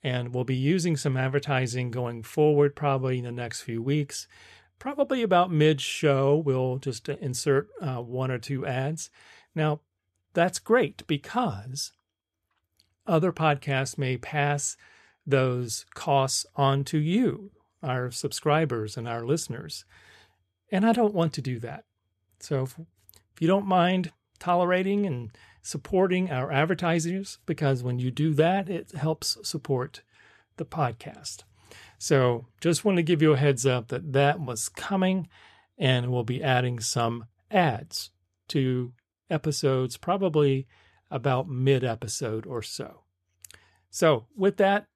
and we'll be using some advertising going forward, probably in the next few weeks. Probably about mid show, we'll just insert uh, one or two ads. Now, that's great because other podcasts may pass those costs on to you. Our subscribers and our listeners. And I don't want to do that. So if you don't mind tolerating and supporting our advertisers, because when you do that, it helps support the podcast. So just want to give you a heads up that that was coming and we'll be adding some ads to episodes probably about mid episode or so. So with that,